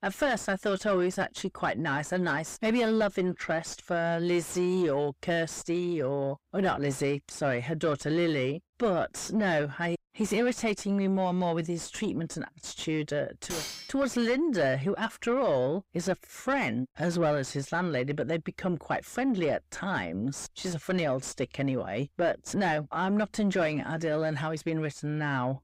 at first I thought, oh, he's actually quite nice. A nice maybe a love interest for Lizzie or Kirsty or or oh, not Lizzie. Sorry, her daughter Lily. But no, I. He's irritating me more and more with his treatment and attitude to a, towards Linda, who, after all, is a friend as well as his landlady, but they've become quite friendly at times. She's a funny old stick, anyway. But no, I'm not enjoying Adil and how he's been written now.